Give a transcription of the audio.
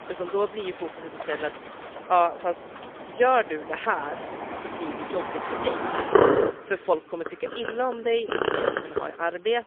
Utan då blir ju fokuset istället, ja fast gör du det här så blir det jobbigt för dig. För folk kommer tycka illa om dig, du kommer inte kunna ha i